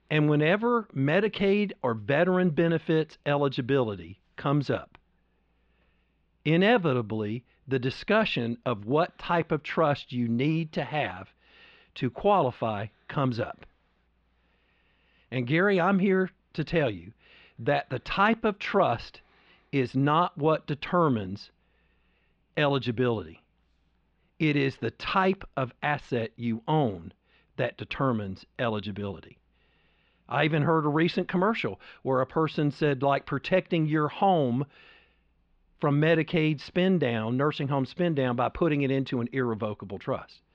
And whenever Medicaid or veteran benefits eligibility comes up, inevitably, the discussion of what type of trust you need to have to qualify comes up. And Gary, I'm here to tell you that the type of trust is not what determines eligibility. It is the type of asset you own that determines eligibility. I even heard a recent commercial where a person said, like protecting your home. From Medicaid spend down, nursing home spend down by putting it into an irrevocable trust. Yeah.